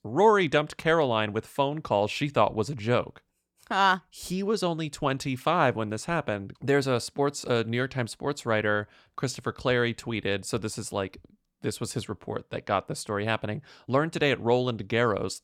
Rory dumped Caroline with phone calls she thought was a joke. Uh. He was only 25 when this happened. There's a sports, a New York Times sports writer, Christopher Clary, tweeted. So, this is like, this was his report that got this story happening. Learned today at Roland Garros